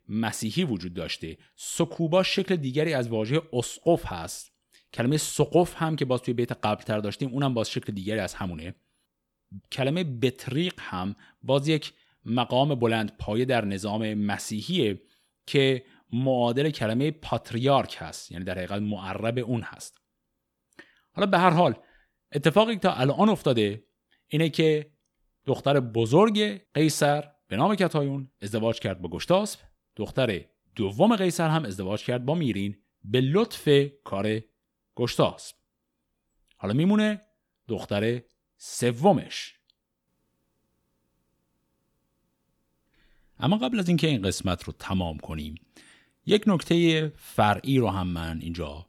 مسیحی وجود داشته سکوبا شکل دیگری از واژه اسقف هست کلمه سقف هم که باز توی بیت قبل تر داشتیم اونم با شکل دیگری از همونه کلمه بتریق هم باز یک مقام بلند پایه در نظام مسیحیه که معادل کلمه پاتریارک هست یعنی در حقیقت معرب اون هست حالا به هر حال اتفاقی تا الان افتاده اینه که دختر بزرگ قیصر به نام کتایون ازدواج کرد با گشتاسپ دختر دوم قیصر هم ازدواج کرد با میرین به لطف کار گشتاس حالا میمونه دختر سومش اما قبل از اینکه این قسمت رو تمام کنیم یک نکته فرعی رو هم من اینجا